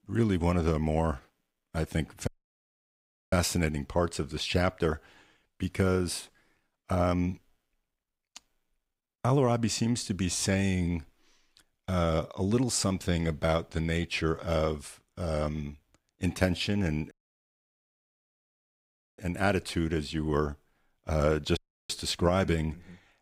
really one of the more, I think, fascinating parts of this chapter because um, Al Arabi seems to be saying uh, a little something about the nature of. Um, Intention and, and attitude, as you were uh, just describing,